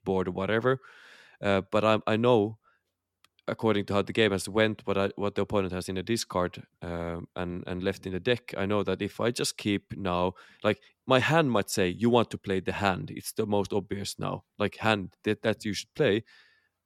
board or whatever. Uh, but I I know, according to how the game has went, what I, what the opponent has in a discard uh, and and left in the deck, I know that if I just keep now, like my hand might say, you want to play the hand? It's the most obvious now. Like hand that, that you should play.